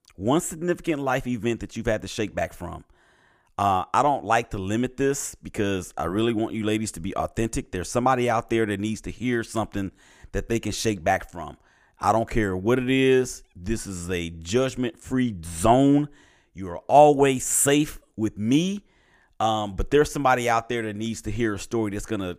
one significant life event that you've had to shake back from uh, I don't like to limit this because I really want you ladies to be authentic. There's somebody out there that needs to hear something that they can shake back from. I don't care what it is. This is a judgment free zone. You are always safe with me. Um, but there's somebody out there that needs to hear a story that's going to